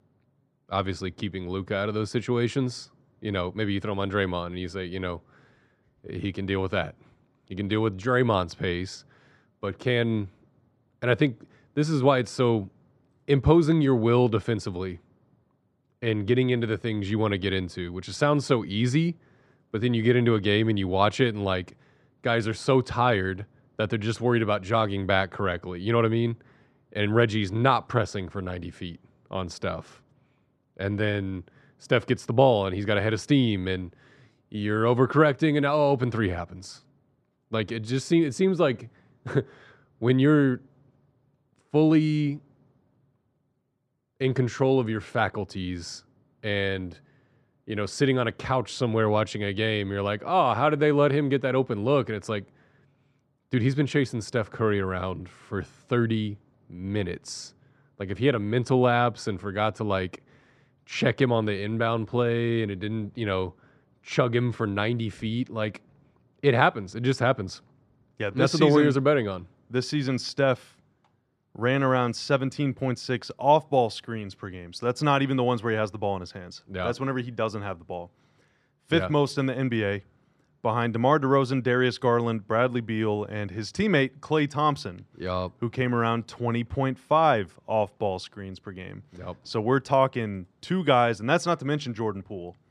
obviously, keeping Luca out of those situations. You know, maybe you throw him on Draymond, and you say, you know, he can deal with that. He can deal with Draymond's pace, but can, and I think this is why it's so. Imposing your will defensively, and getting into the things you want to get into, which just sounds so easy, but then you get into a game and you watch it, and like, guys are so tired that they're just worried about jogging back correctly. You know what I mean? And Reggie's not pressing for ninety feet on Steph, and then Steph gets the ball and he's got a head of steam, and you're overcorrecting, and now oh, open three happens. Like it just seems it seems like when you're fully in control of your faculties, and you know, sitting on a couch somewhere watching a game, you're like, Oh, how did they let him get that open look? And it's like, dude, he's been chasing Steph Curry around for 30 minutes. Like, if he had a mental lapse and forgot to like check him on the inbound play and it didn't, you know, chug him for 90 feet, like it happens, it just happens. Yeah, this that's what the season, Warriors are betting on this season, Steph. Ran around 17.6 off ball screens per game. So that's not even the ones where he has the ball in his hands. Yeah. That's whenever he doesn't have the ball. Fifth yeah. most in the NBA, behind DeMar DeRozan, Darius Garland, Bradley Beal, and his teammate, Clay Thompson, yep. who came around 20.5 off ball screens per game. Yep. So we're talking two guys, and that's not to mention Jordan Poole.